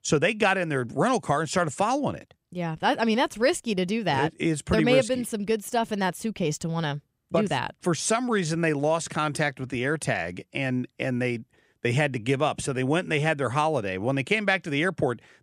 So they got in their rental car and started following it. Yeah, that, I mean that's risky to do that. It is pretty risky. There may risky. have been some good stuff in that suitcase to want to do that. F- for some reason, they lost contact with the air tag, and, and they they had to give up. So they went and they had their holiday. When they came back to the airport,